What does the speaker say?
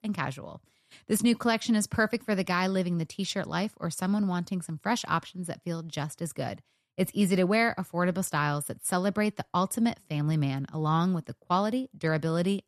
and casual. This new collection is perfect for the guy living the t-shirt life or someone wanting some fresh options that feel just as good. It's easy to wear, affordable styles that celebrate the ultimate family man, along with the quality, durability,